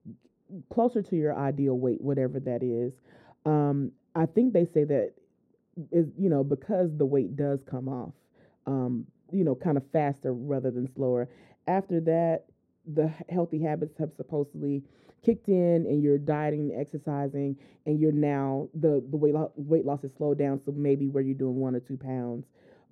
Closer to your ideal weight, whatever that is. Um, I think they say that is, you know, because the weight does come off, um, you know, kind of faster rather than slower. After that, the healthy habits have supposedly kicked in, and you're dieting, exercising, and you're now the the weight, lo- weight loss is slowed down. So maybe where you're doing one or two pounds